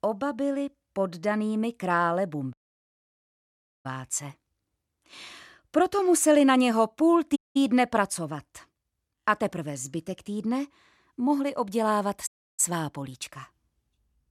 Oba byli poddanými krále Bumbáce. Proto museli na něho půl týdne pracovat. A teprve zbytek týdne mohli obdělávat svá políčka.